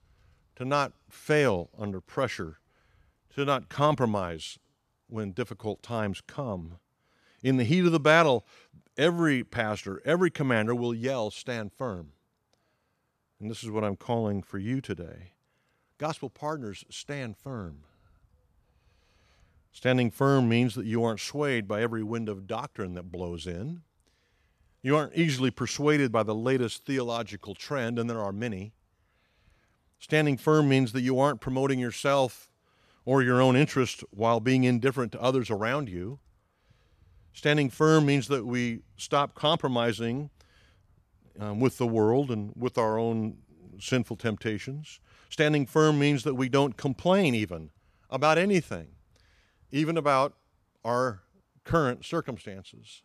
to not fail under pressure, to not compromise when difficult times come. In the heat of the battle, every pastor, every commander will yell, Stand firm. And this is what I'm calling for you today. Gospel partners, stand firm. Standing firm means that you aren't swayed by every wind of doctrine that blows in. You aren't easily persuaded by the latest theological trend and there are many. Standing firm means that you aren't promoting yourself or your own interest while being indifferent to others around you. Standing firm means that we stop compromising um, with the world and with our own sinful temptations. Standing firm means that we don't complain even about anything, even about our current circumstances.